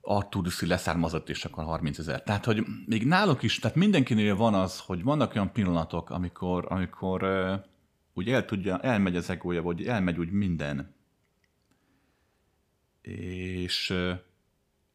Arturuszi leszármazott, és akkor 30 ezer. Tehát, hogy még náluk is, tehát mindenkinél van az, hogy vannak olyan pillanatok, amikor, amikor el tudja, elmegy az egója, vagy elmegy úgy minden. És